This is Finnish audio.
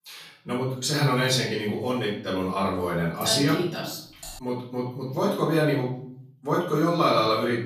No mutta sehän on ensinnäkin niinku onnittelun arvoinen asia. Kiitos. Mut, mut, mut voitko vielä, niinku, voitko jollain lailla